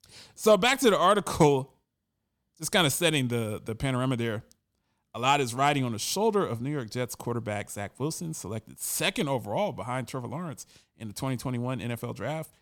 So back to the article, just kind of setting the, the panorama there. A lot is riding on the shoulder of New York Jets quarterback Zach Wilson, selected second overall behind Trevor Lawrence in the 2021 NFL draft.